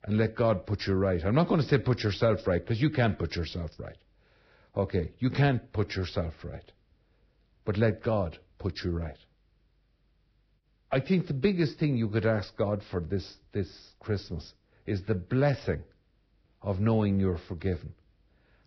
and let God put you right. I'm not going to say put yourself right because you can't put yourself right. Okay, you can't put yourself right. But let God put you right. I think the biggest thing you could ask God for this, this Christmas is the blessing of knowing you're forgiven